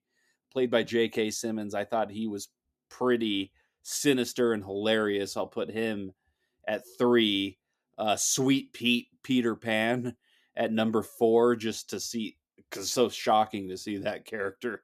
played by j.k simmons i thought he was pretty sinister and hilarious i'll put him at three uh sweet pete peter pan at number four just to see because so shocking to see that character